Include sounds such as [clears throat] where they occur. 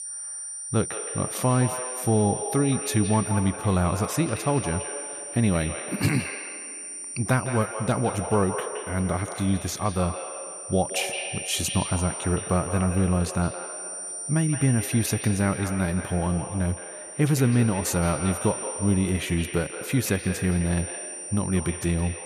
look, five, four, three, two, one. And then we pull out. I was like, see, I told you. Anyway. [clears throat] That work, That watch broke, and I have to use this other watch, which is not as accurate. But then I realised that maybe being a few seconds out isn't that important. You know, if it's a minute or so out, then you've got really issues. But a few seconds here and there, not really a big deal.